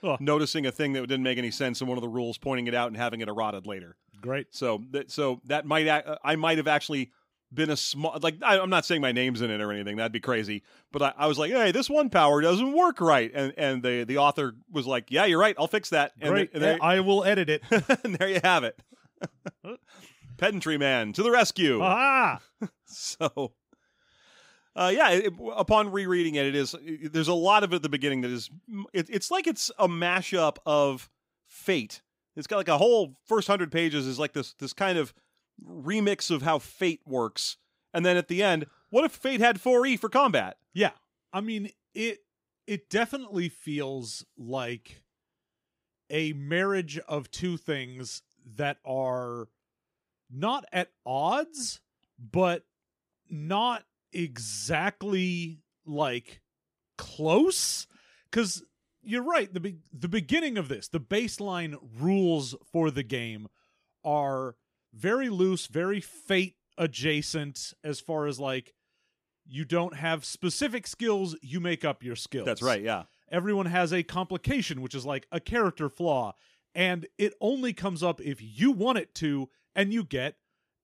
noticing a thing that didn't make any sense in one of the rules, pointing it out, and having it eroded later. Great. So that so that might a- I might have actually been a small like I, I'm not saying my name's in it or anything. That'd be crazy. But I, I was like, hey, this one power doesn't work right, and and the the author was like, yeah, you're right. I'll fix that. And, Great. The, and yeah, there, I will edit it. and there you have it. Pedantry man to the rescue. Ah. so. Uh yeah, it, upon rereading it, it is. It, there's a lot of it at the beginning that is. It, it's like it's a mashup of fate. It's got like a whole first hundred pages is like this this kind of remix of how fate works. And then at the end, what if fate had four e for combat? Yeah, I mean it. It definitely feels like a marriage of two things that are not at odds, but not exactly like close cuz you're right the be- the beginning of this the baseline rules for the game are very loose very fate adjacent as far as like you don't have specific skills you make up your skills that's right yeah everyone has a complication which is like a character flaw and it only comes up if you want it to and you get